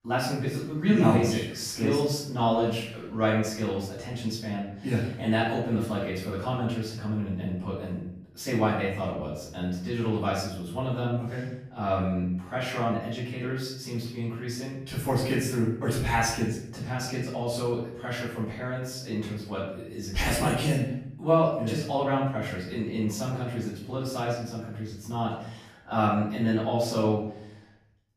lacking ba- really basic skills, skills, knowledge, writing skills, attention span. Yeah, and that opened the floodgates for the commenters to come in and put and. Po- and Say why they thought it was, and digital devices was one of them. Okay. Um, pressure on educators seems to be increasing to force kids through, or to pass kids. To pass kids, also pressure from parents in terms of what is expected. Pass my kid. Well, yeah. just all around pressures. in In some countries, it's politicized; in some countries, it's not. Um, and then also,